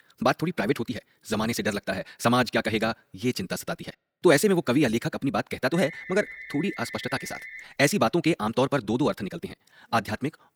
बात थोड़ी प्राइवेट होती है जमाने से डर लगता है समाज क्या कहेगा ये चिंता सताती है तो ऐसे में वो कवि या लेखक अपनी बात कहता तो है मगर थोड़ी अस्पष्टता के साथ ऐसी बातों के आमतौर पर दो दो अर्थ निकलते हैं आध्यात्मिक